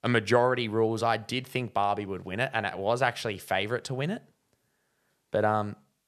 a majority rules i did think barbie would win it and it was actually favorite to win it but um